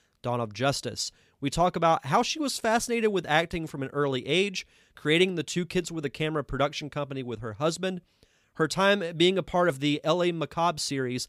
Dawn of Justice. We talk about how she was fascinated with acting from an early age, creating the Two Kids with a Camera production company with her husband, her time being a part of the LA Macabre series